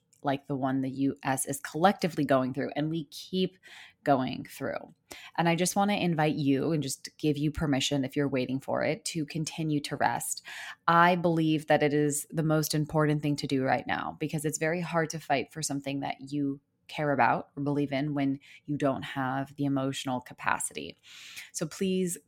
Like the one the US is collectively going through, and we keep going through. And I just wanna invite you and just give you permission if you're waiting for it to continue to rest. I believe that it is the most important thing to do right now because it's very hard to fight for something that you care about or believe in when you don't have the emotional capacity. So please